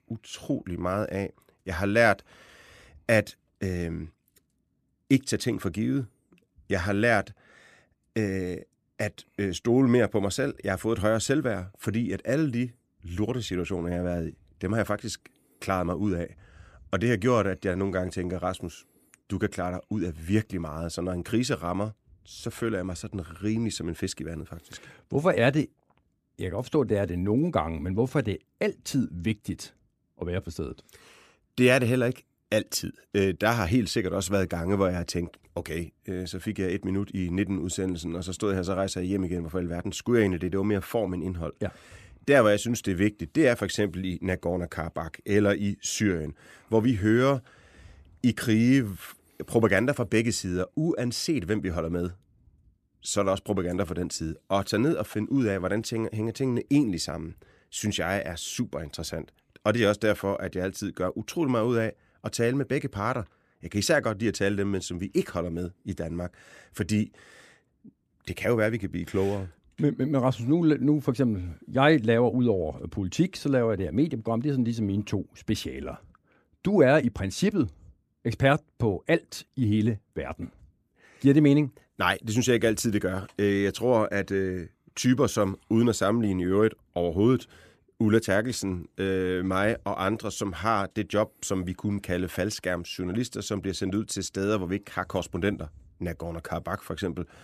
utrolig meget af. Jeg har lært at øh, ikke tage ting for givet. Jeg har lært øh, at øh, stole mere på mig selv. Jeg har fået et højere selvværd, fordi at alle de situationer, jeg har været i, dem har jeg faktisk klaret mig ud af. Og det har gjort, at jeg nogle gange tænker, Rasmus du kan klare dig ud af virkelig meget. Så når en krise rammer, så føler jeg mig sådan rimelig som en fisk i vandet, faktisk. Hvorfor er det, jeg kan opstå, at det er det nogle gange, men hvorfor er det altid vigtigt at være på stedet? Det er det heller ikke altid. Der har helt sikkert også været gange, hvor jeg har tænkt, okay, så fik jeg et minut i 19 udsendelsen, og så stod jeg her, så rejser jeg hjem igen, hvorfor i verden skulle jeg egentlig det? Det var mere form end indhold. Ja. Der, hvor jeg synes, det er vigtigt, det er for eksempel i Nagorno-Karabakh eller i Syrien, hvor vi hører i krige, Propaganda fra begge sider, uanset hvem vi holder med, så er der også propaganda fra den side. Og at tage ned og finde ud af, hvordan ting, hænger tingene egentlig sammen, synes jeg er super interessant. Og det er også derfor, at jeg altid gør utrolig meget ud af at tale med begge parter. Jeg kan især godt lide at tale dem med dem, som vi ikke holder med i Danmark. Fordi det kan jo være, at vi kan blive klogere. Men, men Rasmus, nu, nu for eksempel, jeg laver ud over politik, så laver jeg det her medieprogram. Det er sådan ligesom mine to specialer. Du er i princippet ekspert på alt i hele verden. Giver det mening? Nej, det synes jeg ikke altid, det gør. Jeg tror, at typer som, uden at sammenligne i øvrigt overhovedet, Ulla Terkelsen, mig og andre, som har det job, som vi kunne kalde faldskærmsjournalister, som bliver sendt ud til steder, hvor vi ikke har korrespondenter. Nagorno Karabakh for eksempel,